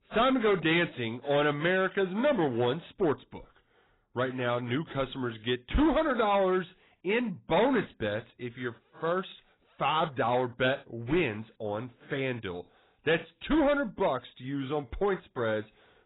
time to go dancing on America's number one sports book right now new customers get $200 in bonus bets if your first $5 bet wins on FanDuel that's 200 bucks to use on point spreads